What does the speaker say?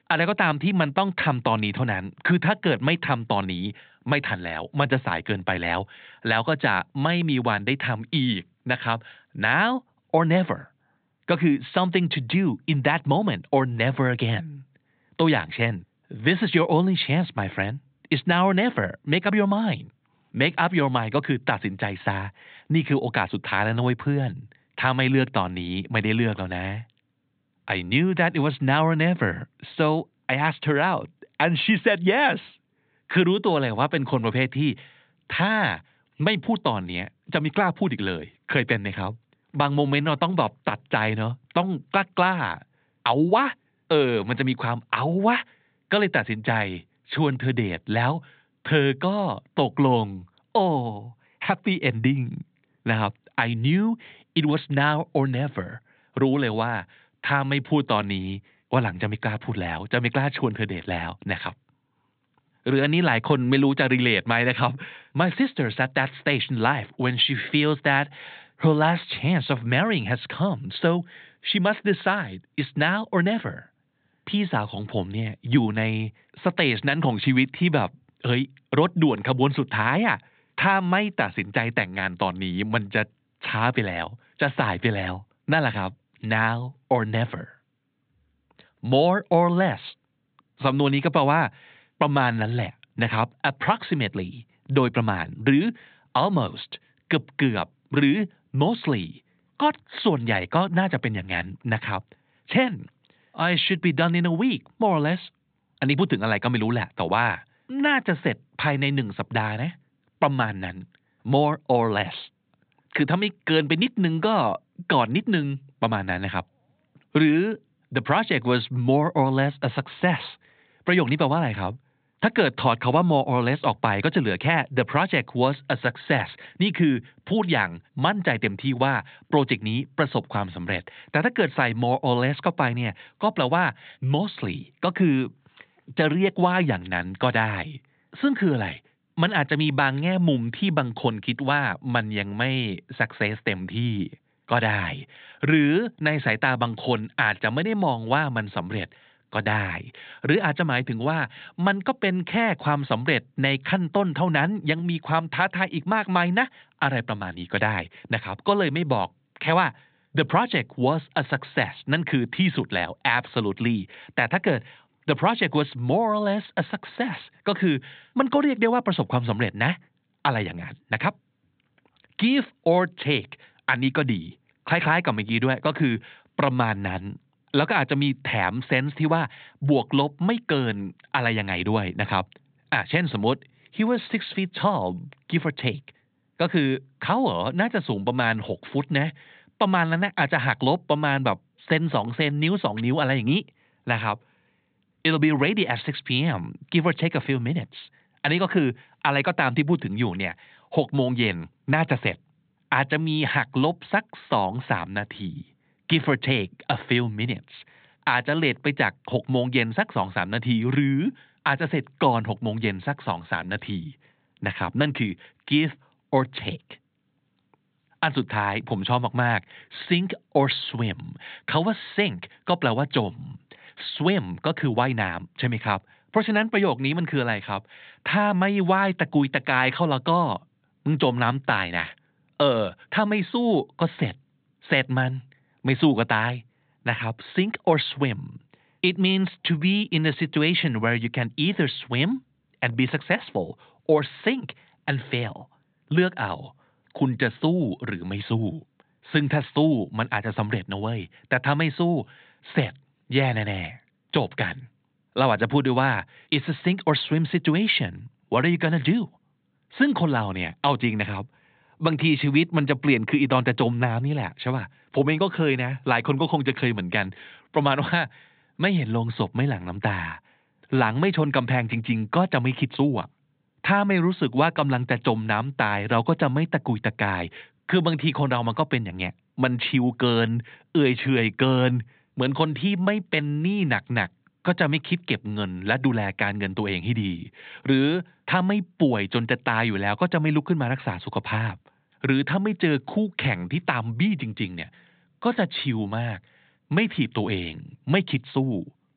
ะไรก็ตามที่มันต้องทําตอนนี้เท่านั้นคือถ้าเกิดไม่ทําตอนนี้ไม่ทันแล้วมันจะสายเกินไปแล้วแล้วก็จะไม่มีวันได้ทําอีกนะครับ Now or never ก็คือ something to do in that moment or never again ตัวอย่างเช่น This is your only chance my friend is t now or never make up your mind make up your mind ก็คือตัดสินใจซะนี่คือโอกาสสุดท้ายแล้วนะเพื่อนถ้าไม่เลือกตอนนี้ไม่ได้เลือกแล้วนะ I knew that it was now or never so I asked her out and she said yes คือรู้ตัวเลยว่าเป็นคนประเภทที่ถ้าไม่พูดตอนนี้จะมีกล้าพูดอีกเลยเคยเป็นไหมครับบางโมเมนต์เราต้องแบบตัดใจเนาะต้องกล้ากล้าเอาวะเอะเอมันจะมีความเอาวะก็เลยตัดสินใจชวนเธอเดทแล้วเธอก็ตกลง oh happy ending นะครับ I knew it was now or never รู้เลยว่าถ้าไม่พูดตอนนี้ว่าหลังจะไม่กล้าพูดแล้วจะไม่กล้าชวนเธอเดทแล้วนะครับหรืออันนี้หลายคนไม่รู้จะรีเลทไหมนะครับ My sister s at that stage in life when she feels that her last chance of marrying has come so she must decide it's now or never พี่สาวของผมเนี่ยอยู่ในสเตจนั้นของชีวิตที่แบบเฮ้ยรถด่วนขบวนสุดท้ายอะ่ะถ้าไม่ตัดสินใจแต่งงานตอนนี้มันจะช้าไปแล้วจะสายไปแล้วนั่นแหละครับ now or never more or less สำนวนนี้ก็แปลว่าประมาณนั้นแหละนะครับ approximately โดยประมาณหรือ almost เกือบๆหรือ mostly ก็ส่วนใหญ่ก็น่าจะเป็นอย่างนั้นนะครับเช่น I should be done in a week more or less อันนี้พูดถึงอะไรก็ไม่รู้แหละแต่ว่าน่าจะเสร็จภายในหนึ่งสัปดาห์นะประมาณนั้น more or less คือถ้าไม่เกินไปนิดนึงก็ก่อนนิดนึงประมาณนั้นนะครับหรือ the project was more or less a success ประโยคนี้แปลว่าอะไรครับถ้าเกิดถอดคาว่า more or less ออกไปก็จะเหลือแค่ t h e project was a success นี่คือพูดอย่างมั่นใจเต็มที่ว่าโปรเจก t นี้ประสบความสำเร็จแต่ถ้าเกิดใส่ m o r e or less เข้าไปเนี่ยก็แปลว่า mostly ก็คือจะเรียกว่าอย่างนั้นก็ได้ซึ่งคืออะไรมันอาจจะมีบางแง่มุมที่บางคนคิดว่ามันยังไม่สักเซสเต็มที่ก็ได้หรือในสายตาบางคนอาจจะไม่ได้มองว่ามันสำเร็จก็ได้หรืออาจจะหมายถึงว่ามันก็เป็นแค่ความสำเร็จในขั้นต้นเท่านั้นยังมีความท้าทายอีกมากมายนะอะไรประมาณนี้ก็ได้นะครับก็เลยไม่บอกแค่ว่า the project was a success นั่นคือที่สุดแล้ว absolutely แต่ถ้าเกิด The project was more or less a success ก็คือมันก็เรียกได้ว่าประสบความสำเร็จนะอะไรอย่างนั้นนะครับ give or take อันนี้ก็ดีคล้ายๆกับเมื่อกี้ด้วยก็คือประมาณนั้นแล้วก็อาจจะมีแถม s e n ส์ที่ว่าบวกลบไม่เกินอะไรยังไงด้วยนะครับอ่ะเช่นสมมติ he was 6 feet tall give or take ก็คือเขาเหรอน่าจะสูงประมาณ6ฟุตนะประมาณนั้นนะอาจจะหักลบประมาณแบบเซนสองเซนนิ้ว2นิ้วอะไรอย่างงี้นะครับ It'll be ready at 6 p.m. Give or take a few minutes. อันนี้ก็คืออะไรก็ตามที่พูดถึงอยู่เนี่ย6โมงเย็นน่าจะเสร็จอาจจะมีหักลบสัก2-3สนาที Give or take a few minutes อาจจะเลทไปจาก6โมงเย็นสัก2-3สนาทีหรืออาจจะเสร็จก่อน6โมงเย็นสัก2-3นาทีนะครับนั่นคือ give or take อันสุดท้ายผมชอบมากๆ sink or swim เขาว่า sink ก็แปลว่าจม swim ก็คือว่ายน้ำใช่ไหมครับเพราะฉะนั้นประโยคนี้มันคืออะไรครับถ้าไม่ว่ายตะกุยตะกายเข้าเราก็มึงจมน้ำตายนะเออถ้าไม่สู้ก็เสร็จเสร็จมันไม่สู้ก็ตายนะครับ sink or swim it means to be in a situation where you can either swim and be successful or sink and fail เลือกเอาคุณจะสู้หรือไม่สู้ซึ่งถ้าสู้มันอาจจะสําเร็จนะเว้ยแต่ถ้าไม่สู้เสร็จแย่แน่ๆจบกันเราอาจจะพูดด้วยว่า it's a sink or swim situation what are you gonna do ซึ่งคนเราเนี่ยเอาจริงนะครับบางทีชีวิตมันจะเปลี่ยนคืออีตอนจะจมน้ํานี่แหละใช่ป่ะผมเองก็เคยนะหลายคนก็คงจะเคยเหมือนกันประมาณว่าไม่เห็นลงศพไม่หลังน้ําตาหลังไม่ชนกําแพงจริงๆก็จะไม่คิดสู้ถ้าไม่รู้สึกว่ากำลังจะจมน้ำตายเราก็จะไม่ตะกุยตะกายคือบางทีคนเรามันก็เป็นอย่างเงี้ยมันชิวเกินเอื่อยเชยเกินเหมือนคนที่ไม่เป็นหนี้หนัก,นกๆก็จะไม่คิดเก็บเงินและดูแลการเงินตัวเองให้ดีหรือถ้าไม่ป่วยจนจะตายอยู่แล้วก็จะไม่ลุกขึ้นมารักษาสุขภาพหรือถ้าไม่เจอคู่แข่งที่ตามบี้จริงๆเนี่ยก็จะชิวมากไม่ถีบตัวเองไม่คิดสู